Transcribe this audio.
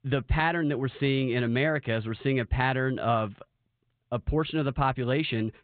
the pattern that we're seeing in america is we're seeing a pattern of a portion of the population